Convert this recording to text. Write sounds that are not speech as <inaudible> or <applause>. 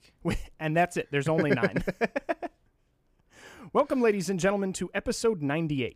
<laughs> and that's it. There's only nine. <laughs> Welcome, ladies and gentlemen, to episode